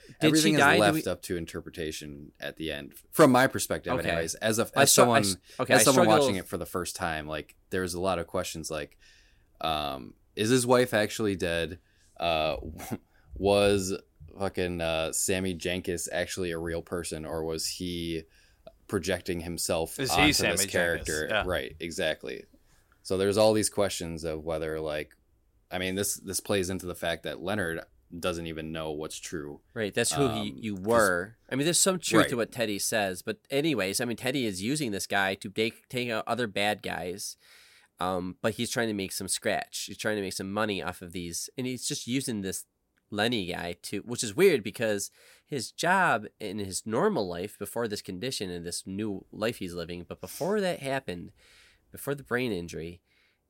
she is die? left Did we... up to interpretation at the end from my perspective okay. anyways as a as I someone, sh- okay, as someone watching with... it for the first time like there's a lot of questions like um is his wife actually dead uh was fucking uh sammy jenkins actually a real person or was he projecting himself as a character yeah. right exactly so there's all these questions of whether, like, I mean, this this plays into the fact that Leonard doesn't even know what's true, right? That's who um, he, you were. I mean, there's some truth right. to what Teddy says, but anyways, I mean, Teddy is using this guy to take, take out other bad guys, um, but he's trying to make some scratch. He's trying to make some money off of these, and he's just using this Lenny guy to, which is weird because his job in his normal life before this condition and this new life he's living, but before that happened. Before the brain injury,